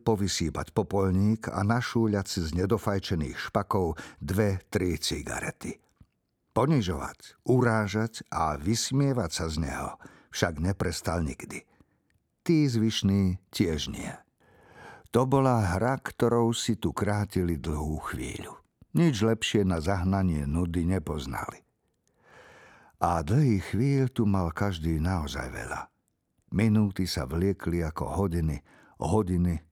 povysýbať popolník a našúľať z nedofajčených špakov dve, tri cigarety. Ponižovať, urážať a vysmievať sa z neho však neprestal nikdy. Tý zvyšný tiež nie. To bola hra, ktorou si tu krátili dlhú chvíľu. Nič lepšie na zahnanie nudy nepoznali. A dlhých chvíľ tu mal každý naozaj veľa. Minúty sa vliekli ako hodiny, hodiny